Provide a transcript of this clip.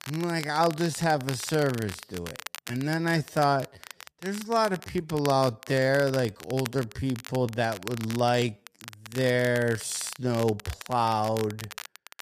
I'm like, I'll just have a service do it. And then I thought, there's a lot of people out there, like older people, that would like their snow plowed,